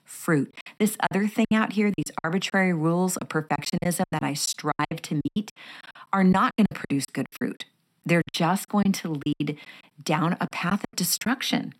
fruit. This other thing out here, these arbitrary rules of perfectionism that I strive to meet are not going to produce good fruit. They're just going to lead down a path of destruction.